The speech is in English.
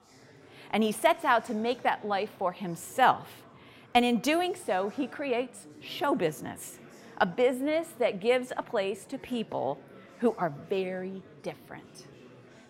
And he sets out to make that life for himself. And in doing so, he creates show business, a business that gives a place to people who are very different.